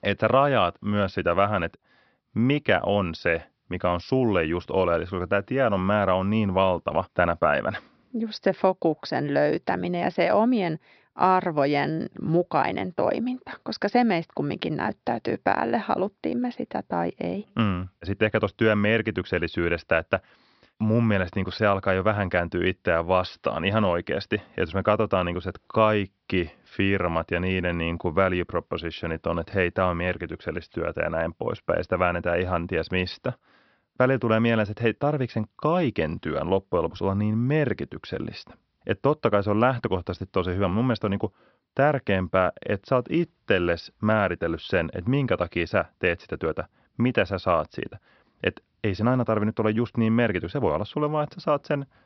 sä rajaat myös sitä vähän, että mikä on se, mikä on sulle just oleellista, koska tämä tiedon määrä on niin valtava tänä päivänä. Just se fokuksen löytäminen ja se omien arvojen mukainen toiminta, koska se meistä kumminkin näyttäytyy päälle, haluttiin me sitä tai ei. Mm. Sitten ehkä tuosta työn merkityksellisyydestä, että mun mielestä niin se alkaa jo vähän kääntyä itseään vastaan ihan oikeasti. Ja jos me katsotaan, niin se, että kaikki firmat ja niiden niin value propositionit on, että hei, tämä on merkityksellistä työtä ja näin poispäin, ja sitä väännetään ihan ties mistä, Välillä tulee mieleen, että hei, tarviksen kaiken työn loppujen lopuksi olla niin merkityksellistä. Että totta kai se on lähtökohtaisesti tosi hyvä, mutta mun mielestä on niin kuin tärkeämpää, että sä oot itsellesi määritellyt sen, että minkä takia sä teet sitä työtä, mitä sä saat siitä. Että ei sen aina tarvitse olla just niin merkityksellistä. Se voi olla sulle vaan, että sä saat sen,